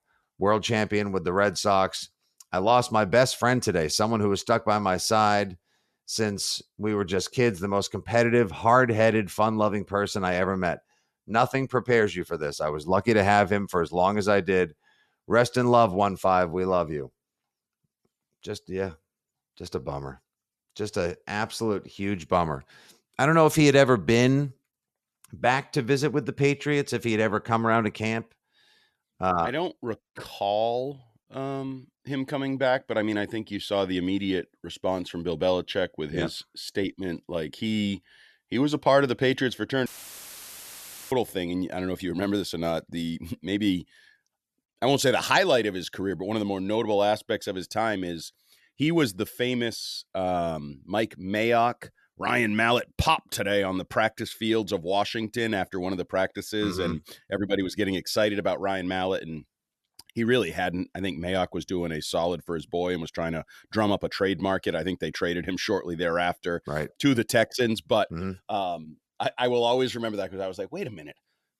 world champion with the Red Sox. I lost my best friend today, someone who was stuck by my side since we were just kids, the most competitive, hard headed, fun loving person I ever met. Nothing prepares you for this. I was lucky to have him for as long as I did. Rest in love, 1 5. We love you. Just, yeah, just a bummer. Just an absolute huge bummer. I don't know if he had ever been back to visit with the Patriots, if he had ever come around to camp. Uh, I don't recall um, him coming back, but I mean, I think you saw the immediate response from Bill Belichick with his yeah. statement. Like he he was a part of the Patriots fraternity, anecdotal thing, and I don't know if you remember this or not, the maybe, I won't say the highlight of his career, but one of the more notable aspects of his time is he was the famous um, mike mayock ryan mallett popped today on the practice fields of washington after one of the practices mm-hmm. and everybody was getting excited about ryan mallett and he really hadn't i think mayock was doing a solid for his boy and was trying to drum up a trade market i think they traded him shortly thereafter right. to the texans but mm-hmm. um, I, I will always remember that because i was like wait a minute